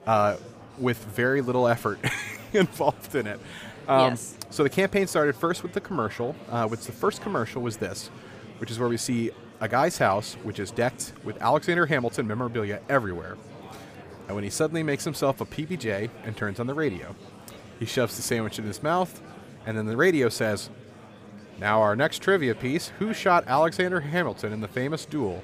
uh, with very little effort involved in it. Um, yes. So the campaign started first with the commercial, uh, which the first commercial was this, which is where we see a guy's house, which is decked with Alexander Hamilton memorabilia everywhere. And when he suddenly makes himself a PBJ and turns on the radio, he shoves the sandwich in his mouth, and then the radio says, now our next trivia piece who shot alexander hamilton in the famous duel